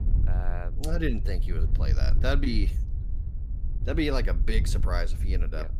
well, I didn't think he would play that. That'd be that'd be like a big surprise if he ended yeah. up